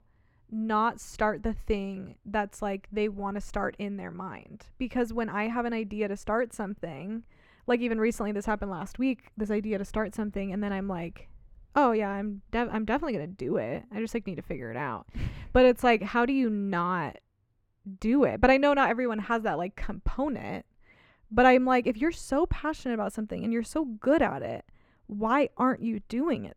not start the thing that's like they wanna start in their mind? Because when I have an idea to start something, like even recently this happened last week, this idea to start something, and then I'm like Oh yeah, I'm def- I'm definitely going to do it. I just like need to figure it out. But it's like how do you not do it? But I know not everyone has that like component. But I'm like if you're so passionate about something and you're so good at it, why aren't you doing